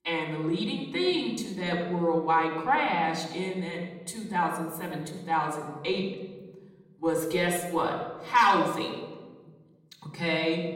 And the leading thing to that worldwide crash in that 2007 2008 was guess what? Housing. Okay,